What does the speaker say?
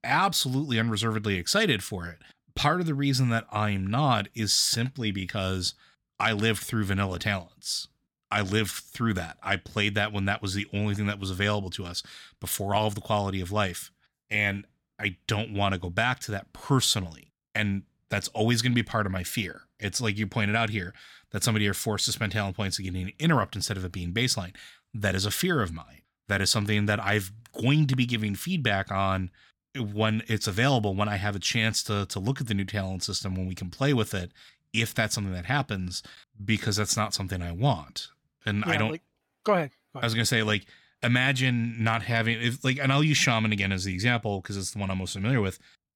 absolutely unreservedly excited for it part of the reason that I am not is simply because I live through vanilla talents I live through that I played that when that was the only thing that was available to us before all of the quality of life and I don't want to go back to that personally. And that's always going to be part of my fear. It's like you pointed out here that somebody are forced to spend talent points to an interrupt instead of it being baseline. That is a fear of mine. That is something that i am going to be giving feedback on when it's available, when I have a chance to to look at the new talent system, when we can play with it, if that's something that happens, because that's not something I want. And yeah, I don't like, go, ahead, go ahead. I was going to say, like, imagine not having if, like and I'll use shaman again as the example, because it's the one I'm most familiar with